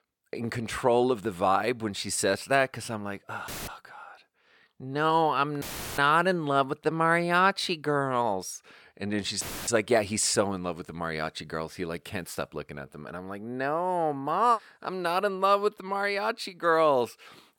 in control of the vibe when she says that because I'm like oh god no i'm not in love with the mariachi girls and then she's like yeah he's so in love with the mariachi girls he like can't stop looking at them and i'm like no mom i'm not in love with the mariachi girls